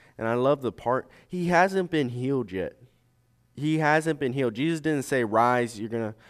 And I love the part, he hasn't been healed yet. He hasn't been healed. Jesus didn't say, Rise, you're going to,